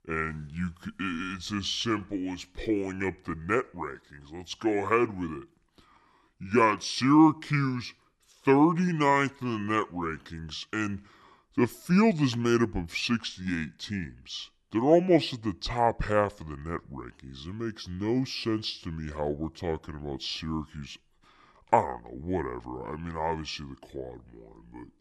And you—it's as simple as pulling up the net rankings. Let's go ahead with it. You got Syracuse 39th in the net rankings, and the field is made up of 68 teams. They're almost at the top half of the net rankings. It makes no sense to me how we're talking about Syracuse. I don't know, whatever. I mean, obviously the quad one, but